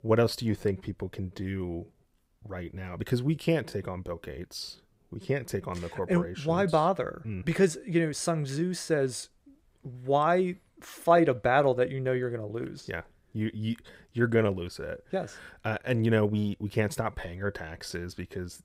what else do you think people can do right now because we can't take on bill gates we can't take on the corporations and why bother mm. because you know sung Zhu says why fight a battle that you know you're gonna lose yeah you, you you're gonna lose it yes uh, and you know we we can't stop paying our taxes because